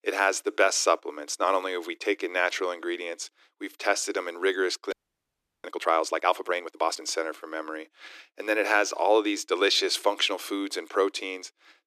It has the best supplements. Not only have we taken natural ingredients, we've tested them in rigorous clinical trials like Alpha Brain with the Boston Center for Memory. And then it has all of these delicious functional foods and proteins.